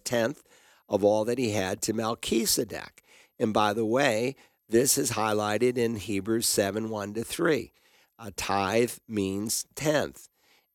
tenth. Of all that he had to Melchizedek, and by the way, this is highlighted in Hebrews seven one to three. A tithe means tenth,